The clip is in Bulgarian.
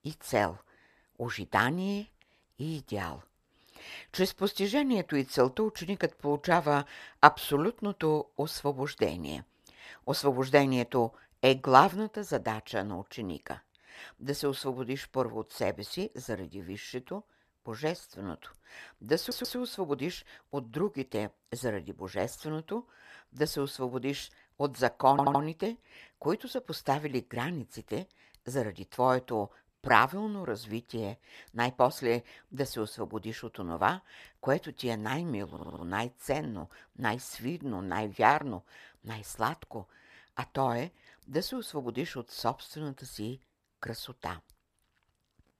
и цел, ожидание и идеал. Чрез постижението и целта ученикът получава абсолютното освобождение. Освобождението е главната задача на ученика. Да се освободиш първо от себе си заради висшето, божественото. Да се освободиш от другите заради божественото. Да се освободиш от законите, които са поставили границите заради твоето правилно развитие, най-после да се освободиш от онова, което ти е най-мило, най-ценно, най-свидно, най-вярно, най-сладко а то е да се освободиш от собствената си красота.